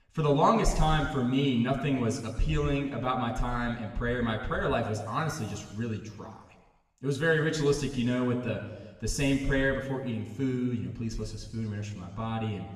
for the longest time, for me, nothing was appealing about my time and prayer. My prayer life was honestly just really dry. It was very ritualistic, you know, with the the same prayer before eating food. You know, please bless this food and nourish my body, and